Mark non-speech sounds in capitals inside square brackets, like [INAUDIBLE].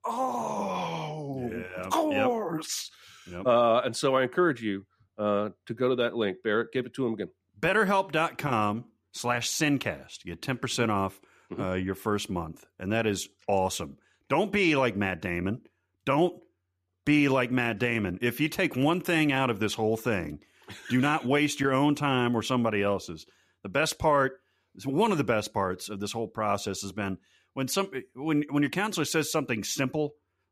oh, yeah. of course. Yep. Yep. Uh, and so I encourage you. Uh, to go to that link. Barrett, give it to him again. Betterhelp.com slash syncast. You get 10% off uh, your first month. And that is awesome. Don't be like Matt Damon. Don't be like Matt Damon. If you take one thing out of this whole thing, do not waste [LAUGHS] your own time or somebody else's. The best part, one of the best parts of this whole process has been when some when when your counselor says something simple,